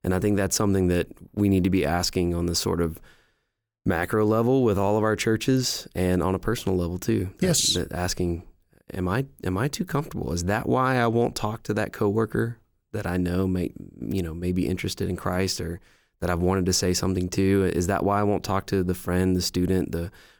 and i think that's something that we need to be asking on the sort of macro level with all of our churches and on a personal level too that, yes that asking Am I, am I too comfortable? Is that why I won't talk to that coworker that I know may, you know may be interested in Christ or that I've wanted to say something to? Is that why I won't talk to the friend, the student, the